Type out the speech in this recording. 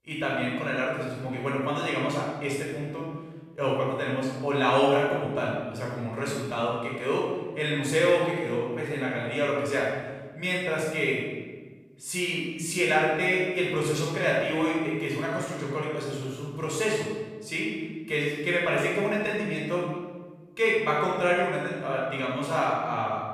y también con el arte, o sea, es como que, bueno, cuando llegamos a este punto, o cuánto tenemos o la obra como tal, o sea, como un resultado que quedó en el museo o que quedó, pues, en la galería o lo que sea, mientras que si, si el arte y el proceso creativo, y, que es una construcción, es un proceso, ¿sí? Que, es, que me parece que es un entendimiento que va contrario, a un ente- a, digamos, a, a,